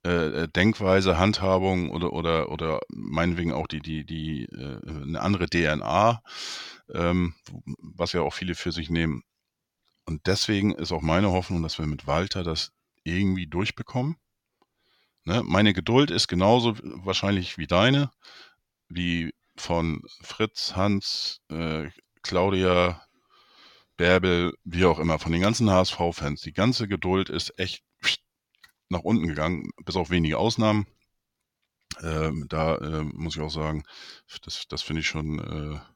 äh, Denkweise, Handhabung oder, oder, oder meinetwegen auch die, die, die, äh, eine andere DNA, ähm, was ja auch viele für sich nehmen. Und deswegen ist auch meine Hoffnung, dass wir mit Walter das irgendwie durchbekommen. Meine Geduld ist genauso wahrscheinlich wie deine, wie von Fritz, Hans, äh, Claudia, Bärbel, wie auch immer, von den ganzen HSV-Fans. Die ganze Geduld ist echt nach unten gegangen, bis auf wenige Ausnahmen. Ähm, da äh, muss ich auch sagen, das, das finde ich schon